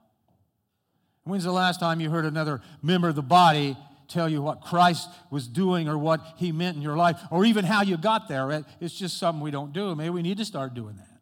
When's the last time you heard another member of the body? Tell you what Christ was doing or what he meant in your life or even how you got there. It's just something we don't do. Maybe we need to start doing that.